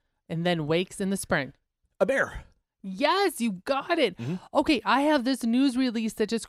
and then wakes in the spring A bear Yes you got it mm-hmm. Okay I have this news release that just